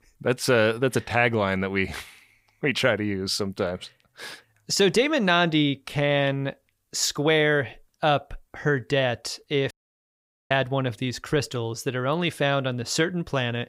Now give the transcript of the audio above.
That's a that's a tagline that we we try to use sometimes. So Damon Nandi can square up her debt, if had one of these crystals that are only found on the certain planet.